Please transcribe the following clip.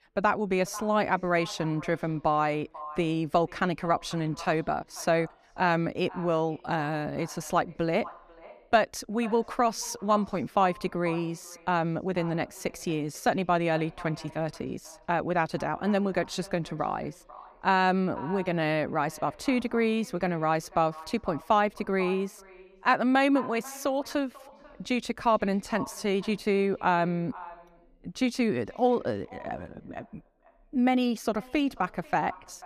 but that will be a slight aberration driven by the volcanic eruption in Toba. So um, it will—it's uh, a slight blip. But we will cross 1.5 degrees um, within the next six years, certainly by the early 2030s, uh, without a doubt. And then we're going to, just going to rise. Um, we're going to rise above two degrees. We're going to rise above 2.5 degrees. At the moment, we're sort of due to carbon intensity, due to. Um, Due to all uh, uh, uh, uh, many sort of feedback effects,